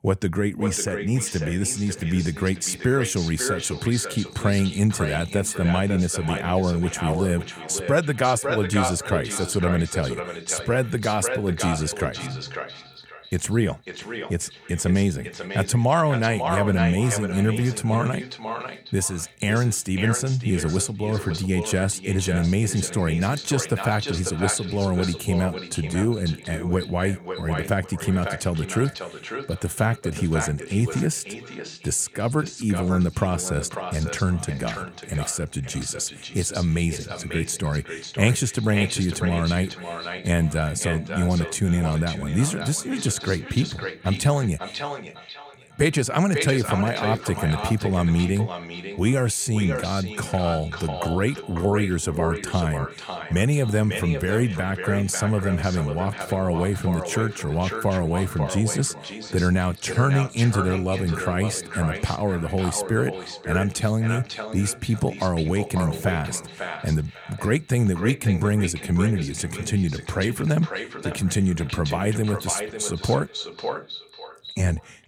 what the great reset needs to be. This needs to be the great spiritual reset. So please keep praying into that. That's the mightiness of the hour in which we live. Spread the gospel of Jesus Christ. That's what I'm going to tell you. Spread the gospel of Jesus Christ. It's real. It's, it's amazing. Now, tomorrow night, we have an amazing interview tomorrow night. This is Aaron Stevenson. He is a whistleblower for DHS. It is an amazing story, not just the fact that he's a whistleblower and what he came out to do and, and why or the fact he came out to tell the truth, but the fact that he was an atheist, discovered evil in the process, and turned to God and accepted Jesus. It's amazing. It's a great story. Anxious to bring it to you tomorrow night. And uh, so you want to tune in on that one. These are just, just great people. I'm telling you, Patriots, I'm going to tell you from my optic and the people I'm meeting, we are seeing God call the great warriors of our time. Many of them from varied backgrounds, some of them having walked far away from the church or walked far away from Jesus, that are now turning into their love in Christ and the power of the Holy Spirit. And I'm telling you, these people are awakening fast. And the great thing that we can bring as a community is to continue to pray for them, to continue to provide them with the support, and